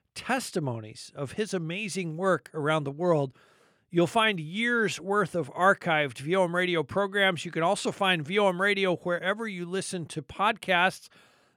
testimonies of his amazing work around the world you'll find years worth of archived vom radio programs you can also find vom radio wherever you listen to podcasts